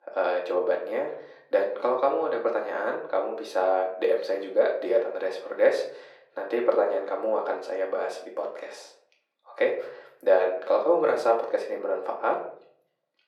uh, jawabannya dan kalau kamu ada pertanyaan, kamu bisa DM saya juga di fordes Nanti pertanyaan kamu akan saya bahas di podcast. Oke. Okay? Dan kalau kamu merasa podcast ini bermanfaat,